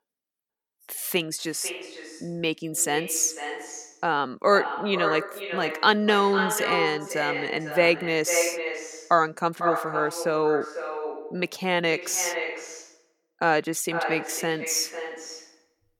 things just Making sense, um, or you know, like, like unknowns and, um, and vagueness are uncomfortable for her. So mechanics, uh, just seem to make sense.